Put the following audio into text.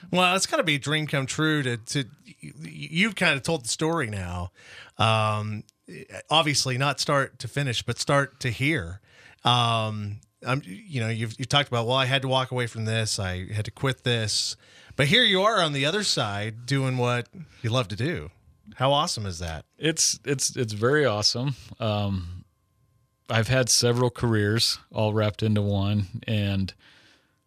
Well, it's got to be a dream come true to to. You, you've kind of told the story now, um, obviously not start to finish, but start to hear. Um, I'm you know you've you talked about well, I had to walk away from this, I had to quit this, but here you are on the other side doing what you love to do. How awesome is that? It's it's it's very awesome. Um, I've had several careers all wrapped into one and.